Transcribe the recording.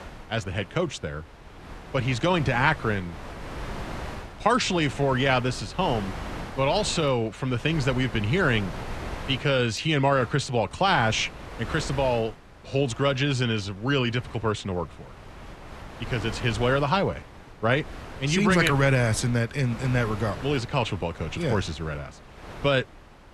as the head coach there. But he's going to Akron, partially for yeah, this is home. But also from the things that we've been hearing, because he and Mario Cristobal clash and Cristobal holds grudges and is a really difficult person to work for. Because it's his way or the highway, right? And Seems you bring like it, a red ass in that in, in that regard. Well, he's a college football coach, of yeah. course, is a red ass. But